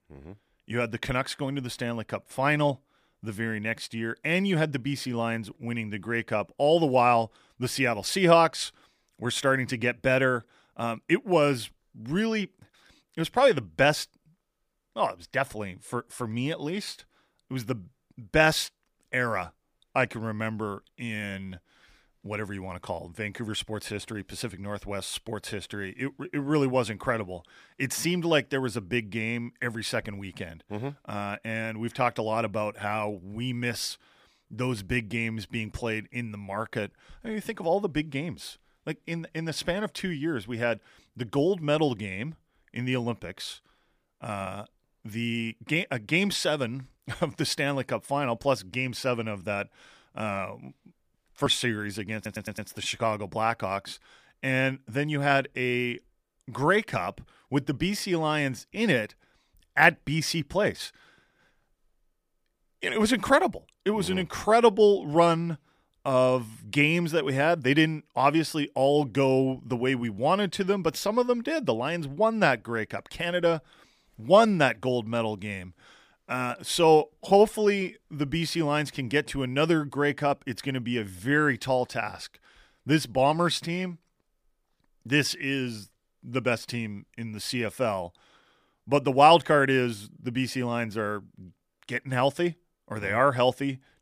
you had the Canucks going to the Stanley Cup final the very next year and you had the bc lions winning the grey cup all the while the seattle seahawks were starting to get better um, it was really it was probably the best oh it was definitely for for me at least it was the best era i can remember in Whatever you want to call it, Vancouver sports history, Pacific Northwest sports history. It, it really was incredible. It seemed like there was a big game every second weekend. Mm-hmm. Uh, and we've talked a lot about how we miss those big games being played in the market. I mean, you think of all the big games. Like in, in the span of two years, we had the gold medal game in the Olympics, uh, the game, uh, game seven of the Stanley Cup final, plus game seven of that. Uh, for series against the Chicago Blackhawks. And then you had a Grey Cup with the BC Lions in it at BC Place. It was incredible. It was an incredible run of games that we had. They didn't obviously all go the way we wanted to them, but some of them did. The Lions won that gray cup. Canada won that gold medal game. Uh, so hopefully the BC Lions can get to another gray cup. It's gonna be a very tall task. This bombers team, this is the best team in the CFL. But the wild card is the BC Lions are getting healthy or they are healthy.